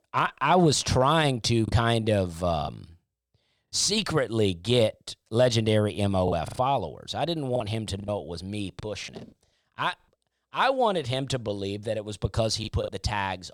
I I was trying to kind of. Um, secretly get legendary MOF followers. I didn't want him to know it was me pushing it. I I wanted him to believe that it was because he put the tags